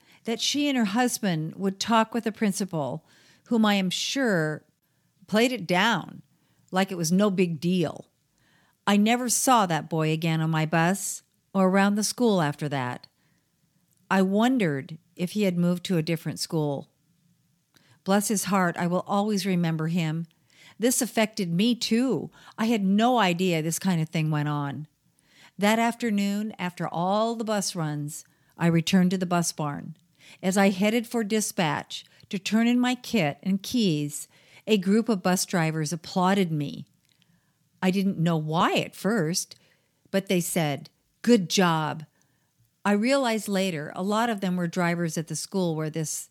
that she and her husband would talk with the principal whom i am sure played it down like it was no big deal i never saw that boy again on my bus or around the school after that i wondered if he had moved to a different school bless his heart i will always remember him this affected me too i had no idea this kind of thing went on that afternoon after all the bus runs i returned to the bus barn as I headed for dispatch to turn in my kit and keys, a group of bus drivers applauded me. I didn't know why at first, but they said, Good job. I realized later a lot of them were drivers at the school where this